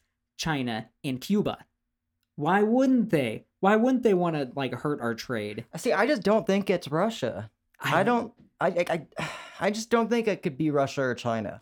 china and cuba why wouldn't they why wouldn't they want to like hurt our trade see i just don't think it's russia i don't I... I, I I just don't think it could be Russia or China.